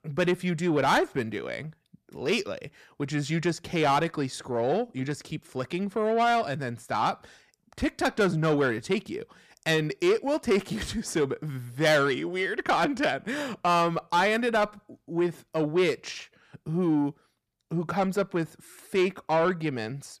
but if you do what i've been doing lately which is you just chaotically scroll you just keep flicking for a while and then stop tiktok does know where to take you and it will take you to some very weird content um, i ended up with a witch who who comes up with fake arguments